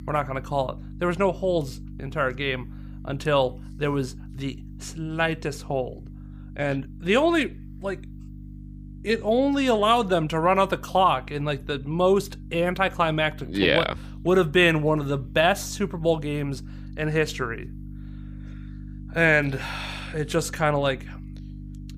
we're not going to call it. There was no holds the entire game until there was the slightest hold. And the only, like, it only allowed them to run out the clock in like the most anticlimactic. Yeah. Time, what would have been one of the best Super Bowl games in history. And it just kind of like,